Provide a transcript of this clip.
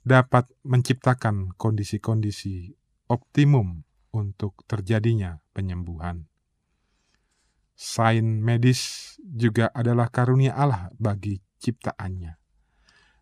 dapat menciptakan kondisi-kondisi optimum untuk terjadinya penyembuhan. Sain medis juga adalah karunia Allah bagi ciptaannya.